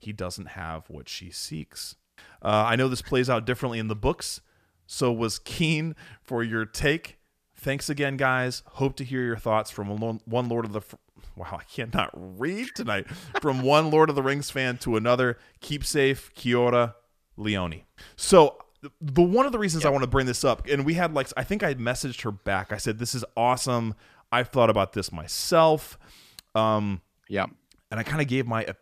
he doesn't have what she seeks. Uh, I know this plays out differently in the books, so was keen for your take. Thanks again, guys. Hope to hear your thoughts from One Lord of the wow i cannot read tonight from one lord of the rings fan to another keep safe kiora leone so the, the one of the reasons yeah. i want to bring this up and we had like i think i messaged her back i said this is awesome i've thought about this myself um yeah and i kind of gave my